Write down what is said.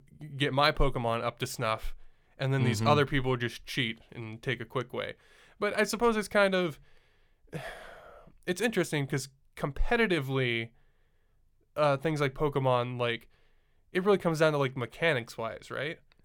get my Pokemon up to snuff, and then mm-hmm. these other people just cheat and take a quick way. But I suppose it's kind of it's interesting because competitively. Uh, things like Pokemon, like it really comes down to like mechanics-wise, right?